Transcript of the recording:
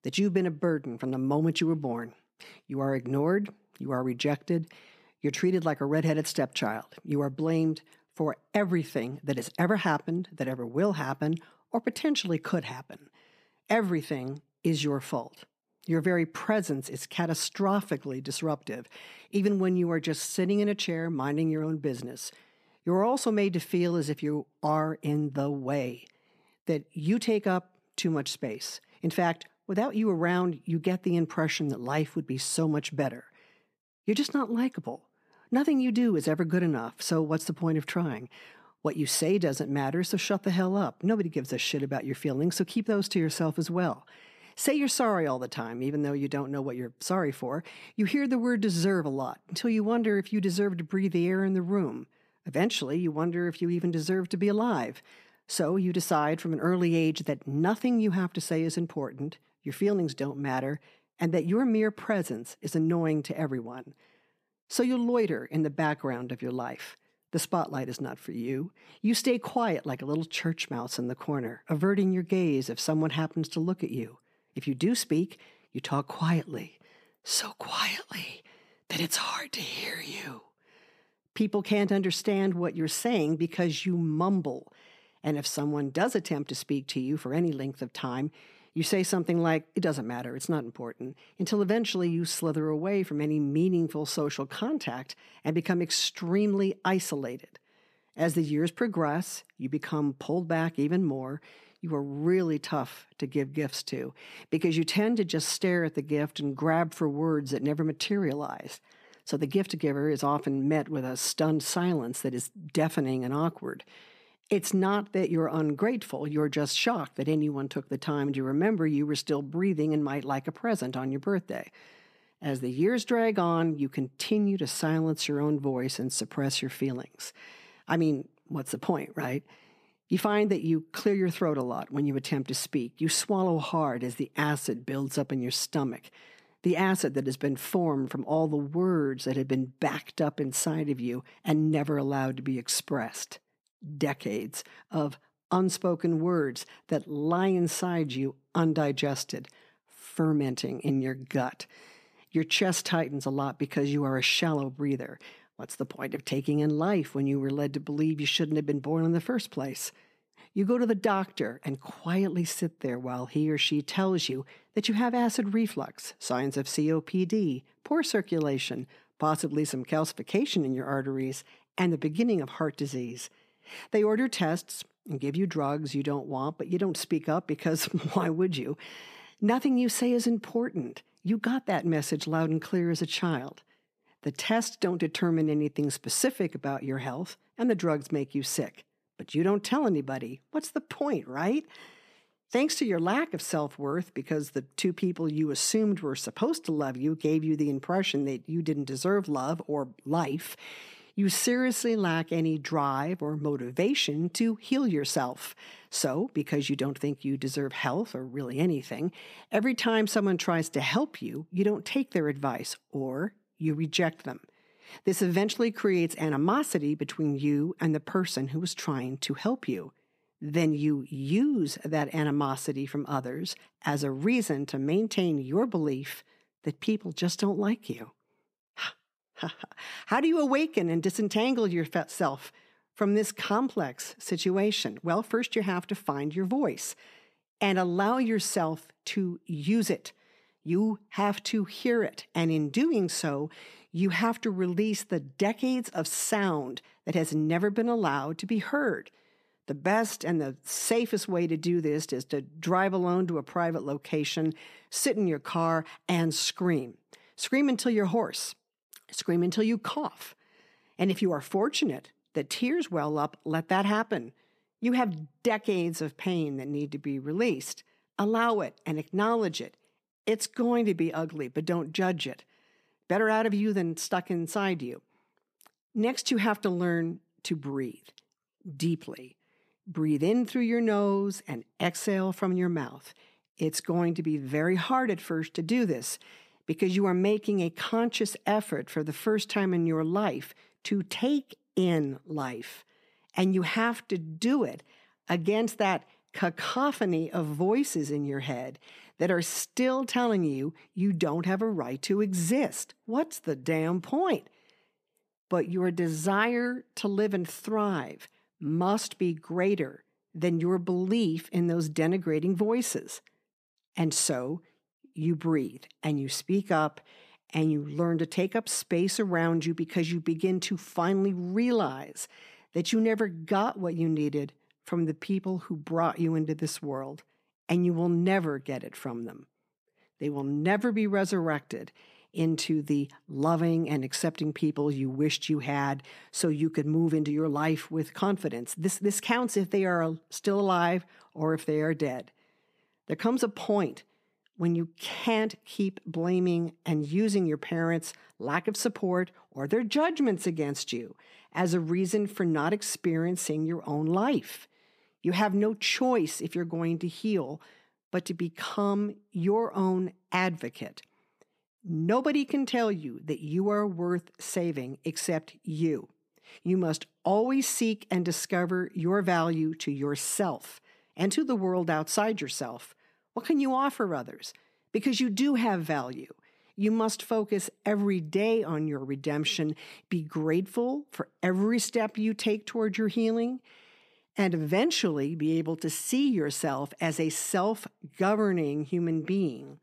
that you've been a burden from the moment you were born. You are ignored, you are rejected, you're treated like a redheaded stepchild, you are blamed for everything that has ever happened, that ever will happen. Or potentially could happen. Everything is your fault. Your very presence is catastrophically disruptive, even when you are just sitting in a chair minding your own business. You're also made to feel as if you are in the way, that you take up too much space. In fact, without you around, you get the impression that life would be so much better. You're just not likable. Nothing you do is ever good enough, so what's the point of trying? What you say doesn't matter, so shut the hell up. Nobody gives a shit about your feelings, so keep those to yourself as well. Say you're sorry all the time, even though you don't know what you're sorry for. You hear the word deserve a lot until you wonder if you deserve to breathe the air in the room. Eventually, you wonder if you even deserve to be alive. So you decide from an early age that nothing you have to say is important, your feelings don't matter, and that your mere presence is annoying to everyone. So you loiter in the background of your life. The spotlight is not for you. You stay quiet like a little church mouse in the corner, averting your gaze if someone happens to look at you. If you do speak, you talk quietly, so quietly that it's hard to hear you. People can't understand what you're saying because you mumble, and if someone does attempt to speak to you for any length of time, you say something like, it doesn't matter, it's not important, until eventually you slither away from any meaningful social contact and become extremely isolated. As the years progress, you become pulled back even more. You are really tough to give gifts to because you tend to just stare at the gift and grab for words that never materialize. So the gift giver is often met with a stunned silence that is deafening and awkward. It's not that you're ungrateful, you're just shocked that anyone took the time to remember you were still breathing and might like a present on your birthday. As the years drag on, you continue to silence your own voice and suppress your feelings. I mean, what's the point, right? You find that you clear your throat a lot when you attempt to speak. You swallow hard as the acid builds up in your stomach, the acid that has been formed from all the words that had been backed up inside of you and never allowed to be expressed. Decades of unspoken words that lie inside you undigested, fermenting in your gut. Your chest tightens a lot because you are a shallow breather. What's the point of taking in life when you were led to believe you shouldn't have been born in the first place? You go to the doctor and quietly sit there while he or she tells you that you have acid reflux, signs of COPD, poor circulation, possibly some calcification in your arteries, and the beginning of heart disease. They order tests and give you drugs you don't want, but you don't speak up because why would you? Nothing you say is important. You got that message loud and clear as a child. The tests don't determine anything specific about your health, and the drugs make you sick, but you don't tell anybody. What's the point, right? Thanks to your lack of self worth, because the two people you assumed were supposed to love you gave you the impression that you didn't deserve love or life. You seriously lack any drive or motivation to heal yourself. So, because you don't think you deserve health or really anything, every time someone tries to help you, you don't take their advice or you reject them. This eventually creates animosity between you and the person who was trying to help you. Then you use that animosity from others as a reason to maintain your belief that people just don't like you. How do you awaken and disentangle yourself from this complex situation? Well, first, you have to find your voice and allow yourself to use it. You have to hear it. And in doing so, you have to release the decades of sound that has never been allowed to be heard. The best and the safest way to do this is to drive alone to a private location, sit in your car, and scream. Scream until you're hoarse. Scream until you cough. And if you are fortunate that tears well up, let that happen. You have decades of pain that need to be released. Allow it and acknowledge it. It's going to be ugly, but don't judge it. Better out of you than stuck inside you. Next, you have to learn to breathe deeply. Breathe in through your nose and exhale from your mouth. It's going to be very hard at first to do this. Because you are making a conscious effort for the first time in your life to take in life. And you have to do it against that cacophony of voices in your head that are still telling you you don't have a right to exist. What's the damn point? But your desire to live and thrive must be greater than your belief in those denigrating voices. And so, you breathe and you speak up, and you learn to take up space around you because you begin to finally realize that you never got what you needed from the people who brought you into this world, and you will never get it from them. They will never be resurrected into the loving and accepting people you wished you had so you could move into your life with confidence. This, this counts if they are still alive or if they are dead. There comes a point. When you can't keep blaming and using your parents' lack of support or their judgments against you as a reason for not experiencing your own life, you have no choice if you're going to heal but to become your own advocate. Nobody can tell you that you are worth saving except you. You must always seek and discover your value to yourself and to the world outside yourself what can you offer others because you do have value you must focus every day on your redemption be grateful for every step you take towards your healing and eventually be able to see yourself as a self-governing human being